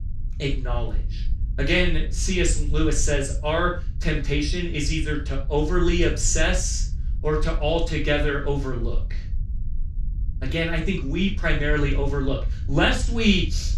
acknowledge again cs lewis says our temptation is either to overly obsess or to altogether overlook. Again, I think we primarily overlook lest we